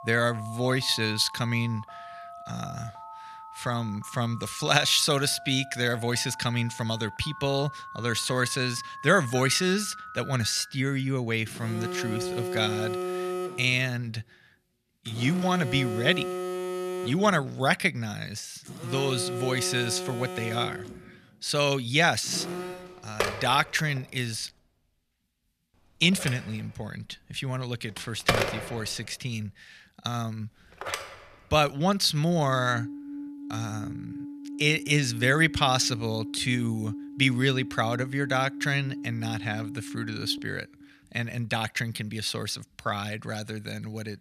There are voices coming uh, from, from the flesh, so to speak. There are voices coming from other people, other sources. There are voices that want to steer you away from the truth of God, and you want to be ready. You want to recognize those voices for what they are. So yes, uh, doctrine is infinitely important. If you want to look at one Timothy four sixteen, um, but once more, um, it is very possible to be really proud of your doctrine and not have the fruit of the spirit. And, and doctrine can be a source of pride rather than what it